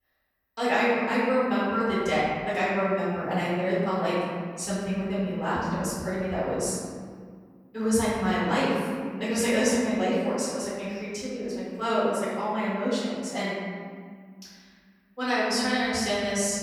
like i i remember the day like i remember and i literally felt like something within me left and it was a part of me that was it was like my life like it was like it was like my life force it was like my creativity it was my flow it was like all my emotions and when i was trying to understand this